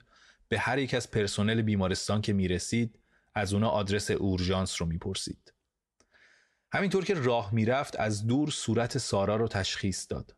به هر یک از پرسنل بیمارستان که می رسید از اونا آدرس اورژانس رو می پرسید. همینطور که راه می رفت، از دور صورت سارا رو تشخیص داد.